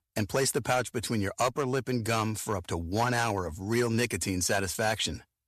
and place the pouch between your upper lip and gum for up to one hour of real nicotine satisfaction.